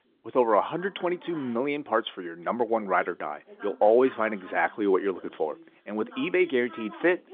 With over 122 million parts for your number one ride or die, you'll always find exactly what you're looking for. And with eBay Guaranteed Fit,